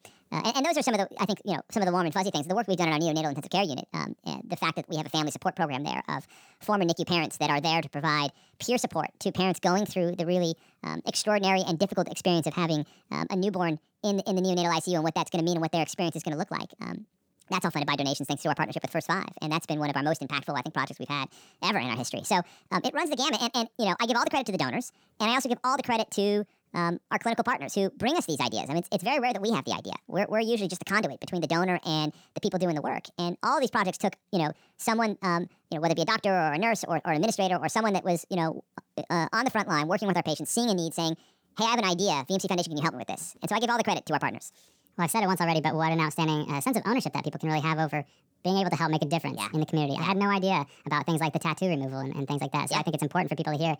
and, and those are some of the I think you know some of the warm and fuzzy things. The work we've done in our neonatal intensive care unit, um, the fact that we have a family support program there of former NICU parents that are there to provide. Peer support to parents going through the really um, extraordinary and difficult experience of having um, a newborn in in the neonatal ICU and what that's going to mean and what their experience is going to look like. Um, that's all funded by donations, thanks to our partnership with First Five, and that's been one of our most impactful, I think, projects we've had ever in our history. So um, it runs the gamut, and and you know, I give all the credit to the donors, and I also give all the credit to. Um, our clinical partners who bring us these ideas. I mean, it's, it's very rare that we have the idea. We're, we're usually just the conduit between the donor and the people doing the work. And all of these projects took, you know, someone, um, you know, whether it be a doctor or a nurse or, or an administrator or someone that was, you know, uh, on the front line working with our patients, seeing a need, saying, "Hey, I have an idea." VMC Foundation, can you help me with this? And so I give all the credit to our partners. Well, I've said it once already, but what an outstanding uh, sense of ownership that people can really have over being able to help make a difference yeah. in the community. Yeah. I had no idea about things like the tattoo removal and, and things like that. So yeah. I think it's important for people to hear